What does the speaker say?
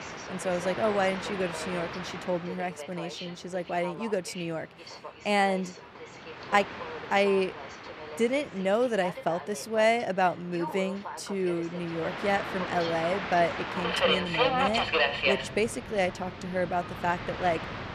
and so I was like, "Oh, why didn't you go to New York?" And she told me her explanation. She's like, "Why didn't you go to New York?" And I I didn't know that I felt this way about moving to New York yet from LA, but it came to me in the moment, which basically I talked to her about the fact that like